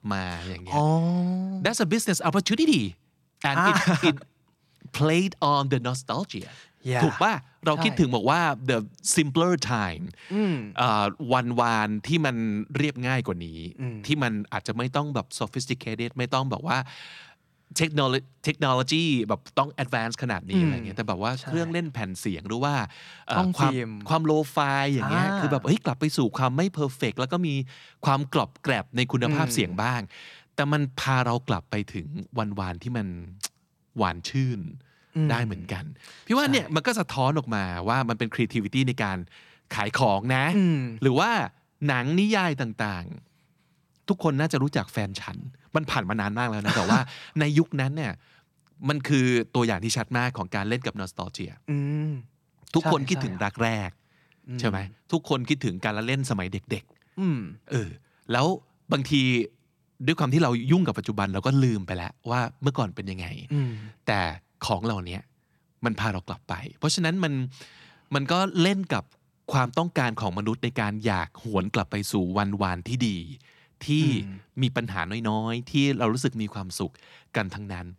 มาอย่างเงี้ย oh. That's a business opportunity. And ah. it า Played on the nostalgia yeah. ถูกป่ะ เรา คิดถึงบอกว่า the simpler time mm. วันวานที่มันเรียบง่ายกว่านี้ mm. ที่มันอาจจะไม่ต้องแบบ sophisticated ไม่ต้องบอกว่าเทคโนโลยีแบบต้องแอดวานซ์ขนาดนี้อะไรเงี้ยแต่แบบว่าเครื่องเล่นแผ่นเสียงหรือว่าความ,มความโลไฟอย่างเงี้ยคือแบบเฮ้ยกลับไปสู่ความไม่เพอร์เฟกแล้วก็มีความกรอบแกรบในคุณภาพเสียงบ้างแต่มันพาเรากลับไปถึงวันวานที่มันหวานชื่นได้เหมือนกันพี่ว่าเนี่ยมันก็สะท้อนออกมาว่ามันเป็นครีเอทิวิตี้ในการขายของนะหรือว่าหนังนิยายต่างๆทุกคนน่าจะรู้จักแฟนฉันมันผ่านมานานมากแล้วนะแต่ว่าในยุคนั้นเนี่ยมันคือตัวอย่างที่ชัดมากของการเล่นกับนอสโตเจียทุกคนคิดถึงรักแรกใช่ไหมทุกคนคิดถึงการลเล่นสมัยเด็กๆเกออแล้วบางทีด้วยความที่เรายุ่งกับปัจจุบันเราก็ลืมไปแล้วว่าเมื่อก่อนเป็นยังไงแต่ของเหล่านี้มันพาเรากลับไปเพราะฉะนั้นมันมันก็เล่นกับความต้องการของมนุษย์ในการอยากหวนกลับไปสู่วันวานที่ดีที่มีปัญหาน้อยๆที่เรารู้สึกมีความสุขกันทั้งนั้น